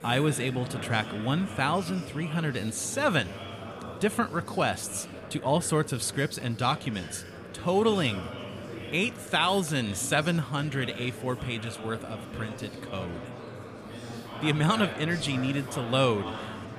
I was able to track 1,307. Different requests to all sorts of scripts and documents totaling 8,700 A4 pages worth of printed code. The wow. amount of energy needed to load